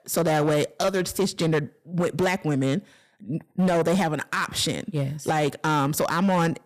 so that way other cisgender wh- black women know they have an option yes like um so i'm on